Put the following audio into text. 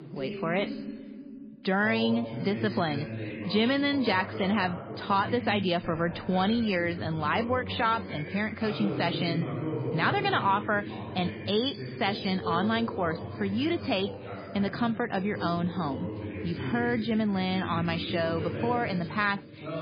wait for it, during discipline. Jim and then Jackson have taught this idea for over 20 years in live workshops and parent coaching sessions. Now they're gonna offer an eight session online course for you to take in the comfort of your own home you've heard jim and lynn on my show before in the past